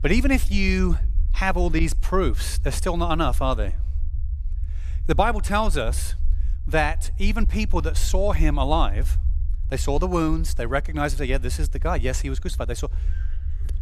but even if you have all these proofs they're still not enough are they the bible tells us that even people that saw him alive they saw the wounds they recognized that yeah this is the guy yes he was crucified they saw